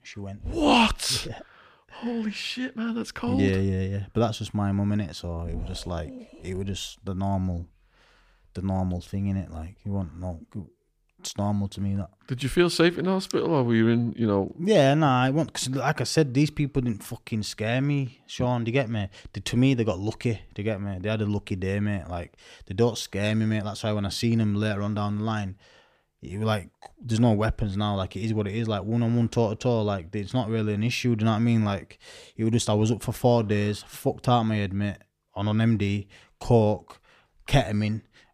She went. What? Yeah. Holy shit, man! That's cold. Yeah, yeah, yeah. But that's just my mum in it, so it was just like it was just the normal, the normal thing in it. Like you want no, it's normal to me. That did you feel safe in the hospital, or were you in? You know. Yeah, no. Nah, I want because, like I said, these people didn't fucking scare me, Sean. Do you get me? They, to me, they got lucky. Do you get me? They had a lucky day, mate. Like they don't scare me, mate. That's why when I seen them later on down the line you're Like there's no weapons now. Like it is what it is. Like one on one talk at all. Like it's not really an issue. Do you know what I mean? Like it was just I was up for four days. Fucked up, mate. mate on an MD, coke, ketamine,